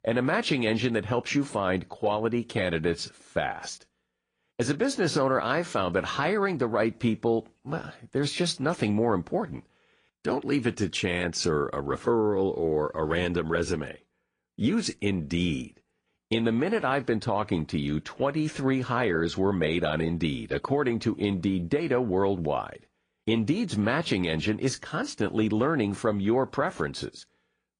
and a matching engine that helps you find quality candidates fast. As a business owner, I've found that hiring the right people, well, there's just nothing more important. Don't leave it to chance or a referral or a random resume. Use Indeed. In the minute I've been talking to you, 23 hires were made on Indeed, according to Indeed data worldwide. Indeed's matching engine is constantly learning from your preferences,